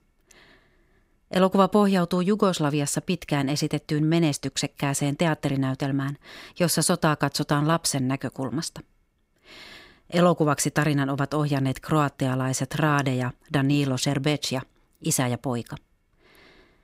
Elokuva pohjautuu Jugoslaviassa pitkään esitettyyn menestyksekkääseen teatterinäytelmään, jossa sotaa katsotaan lapsen näkökulmasta. Elokuvaksi tarinan ovat ohjanneet kroatialaiset Raadeja, Danilo Serbecia, isä ja poika.